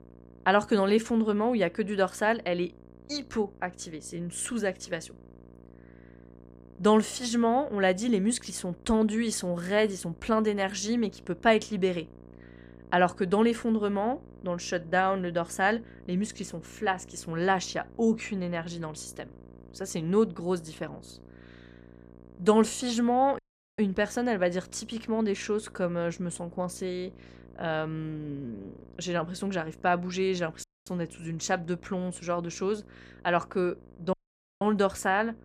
Alors que dans l'effondrement, où il n'y a que du dorsal, elle est hypoactivée, c'est une sous-activation. Dans le figement, on l'a dit, les muscles ils sont tendus, ils sont raides, ils sont pleins d'énergie, mais qui ne peut pas être libérée. Alors que dans l'effondrement, dans le shutdown, le dorsal, les muscles ils sont flasques, ils sont lâches, il n'y a aucune énergie dans le système. Ça, c'est une autre grosse différence. Dans le figement, une personne, elle va dire typiquement des choses comme euh, je me sens coincée euh, »,« j'ai l'impression que j'arrive pas à bouger, j'ai l'impression d'être sous une chape de plomb, ce genre de choses. Alors que dans le dorsal...